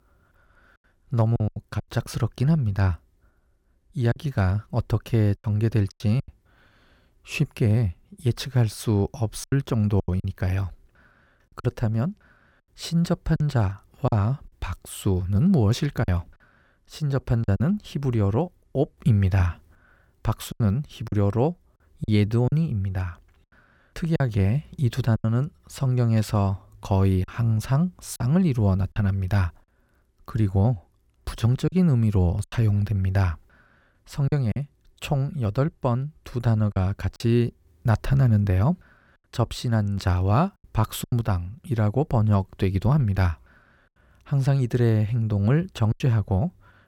너무 갑작스럽긴 합니다. 이야기가 어떻게 전개될지 쉽게 예측할 수 없을 정도이니까요. 그렇다면, 신접한 자와 박수는 무엇일까요? 신접한 자는 히브리어로 옵입니다. 박수는 히브리어로 예드오니입니다. 특이하게 이두 단어는 성경에서 거의 항상 쌍을 이루어 나타납니다. 그리고 부정적인 의미로 사용됩니다. 성경에 총 8번 두 단어가 같이 나타나는데요. 접신한 자와 박수무당이라고 번역되기도 합니다. 항상 이들의 행동을 정죄하고